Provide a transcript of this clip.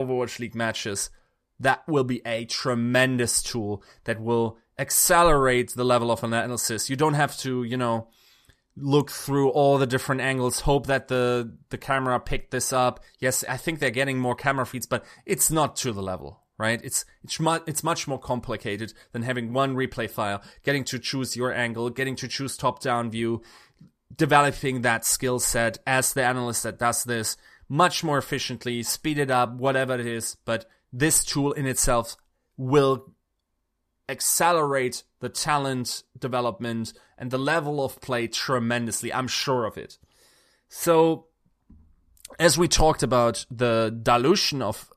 league matches that will be a tremendous tool that will accelerate the level of analysis you don't have to you know look through all the different angles hope that the the camera picked this up yes i think they're getting more camera feeds but it's not to the level right it's it's much it's much more complicated than having one replay file getting to choose your angle getting to choose top down view developing that skill set as the analyst that does this much more efficiently speed it up whatever it is but this tool in itself will accelerate the talent development and the level of play tremendously i'm sure of it so as we talked about the dilution of